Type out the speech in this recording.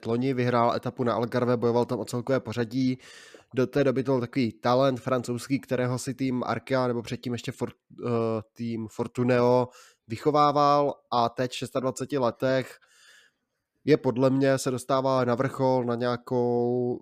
Loni vyhrál etapu na Algarve, bojoval tam o celkové pořadí. Do té doby to byl takový talent francouzský, kterého si tým Arkea nebo předtím ještě Fort, uh, tým Fortuneo vychovával a teď v 26 letech je podle mě se dostává na vrchol, na nějakou